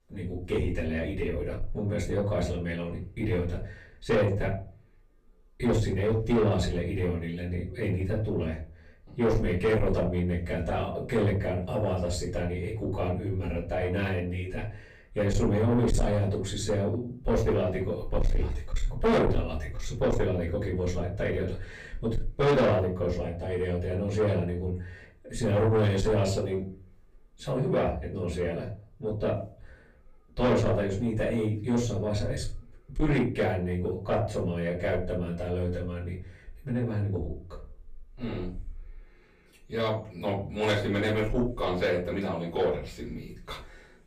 niin kuin kehitellä ja ideoida. Mun mielestä jokaisella meillä on ideoita se, että jos siinä ei ole tilaa sille ideoinnille, niin ei niitä tule. Jos me ei kerrota minnekään tai kellekään avata sitä, niin ei kukaan ymmärrä tai ei näe niitä. Ja jos ne on meidän omissa ajatuksissa ja postilaatikossa, postilaatikossa, pöytälaatikossa, postilaatikkokin voisi laittaa ideoita, mutta voisi laittaa ideoita ja ne on siellä, niin kuin, siellä runojen seassa, niin se on hyvä, että ne on siellä. Mutta toisaalta, jos niitä ei jossain vaiheessa edes, pyritkään niin katsomaan ja käyttämään tai löytämään, niin, niin menee vähän niin kuin hukkaan. Mm. Ja no, monesti menee myös hukkaan se, että minä olin kooderssin Miikka.